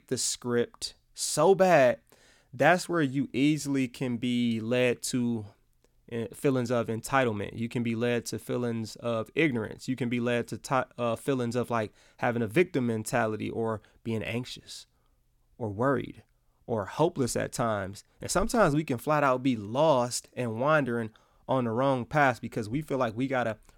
the script so bad that's where you easily can be led to feelings of entitlement. You can be led to feelings of ignorance. You can be led to t- uh, feelings of like having a victim mentality or being anxious or worried or hopeless at times. And sometimes we can flat out be lost and wandering on the wrong path because we feel like we gotta